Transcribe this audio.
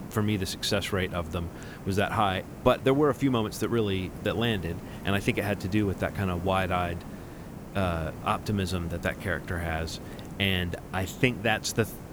for me the success rate of them was that high. But there were a few moments that really that landed, and I think it had to do with that kind of wide-eyed. Uh, optimism that that character has, and I think that's